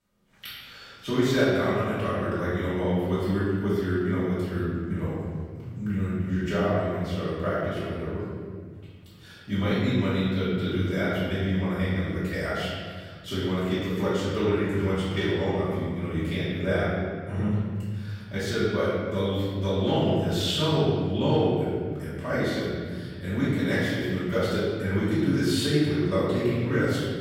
So we sat down and I talked to her, like, you know, well, with your, with your you know, with your, you know, you know your job. You want to start a practice or whatever. You might need money to, to do that, so maybe you want to hang on to the cash, so you want to keep the flexibility. Because once you pay the loan off, you you know you can't do that. Mm-hmm. I said, but the the loan is so low in in price, and and we can actually, if you invest it, and we could do this safely without taking risk,